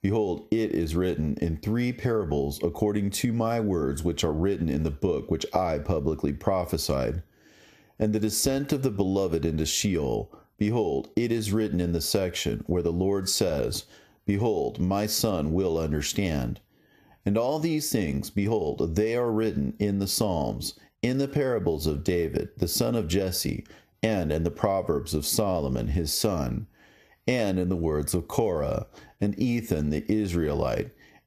Behold, it is written in three parables according to my words, which are written in the book which I publicly prophesied. And the descent of the beloved into Sheol, behold, it is written in the section where the Lord says, Behold, my son will understand. And all these things, behold, they are written in the Psalms, in the parables of David, the son of Jesse, and in the proverbs of Solomon, his son, and in the words of Korah. And Ethan the Israelite,